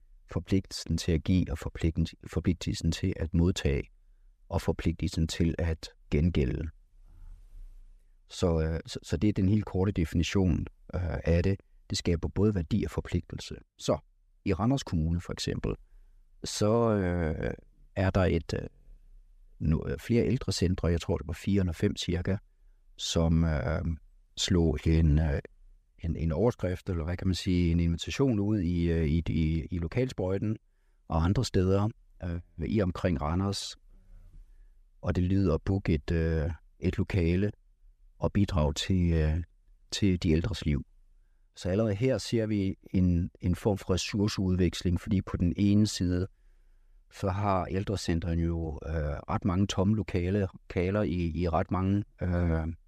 forpligtelsen til at give og forpligtelsen forpligt, til at modtage og forpligtelsen til at gengælde. Så, så, så det er den helt korte definition øh, af det. Det skaber både værdi og forpligtelse. Så, i Randers Kommune for eksempel, så øh, er der et nu, flere ældre centre, jeg tror det var 4-5 cirka, som øh, slog en, øh, en, en overskrift, eller hvad kan man sige, en invitation ud i øh, i, i, i lokalsprøjten og andre steder øh, i omkring Randers, og det lyder at booke et, øh, et lokale og bidrage til, øh, til, de ældres liv. Så allerede her ser vi en, en, form for ressourceudveksling, fordi på den ene side, så har ældrecentren jo øh, ret mange tomme lokale, lokaler kaler i, i ret mange øh,